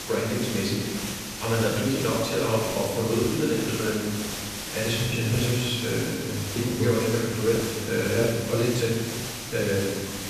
brandingsmæssigt, har man været dygtig nok til at, at få noget ud af den sølvmedalje? Ja, det synes jeg. Jeg synes, uh, det har gjort det, man kunne forvente uh, af dem. Og lidt til. Uh,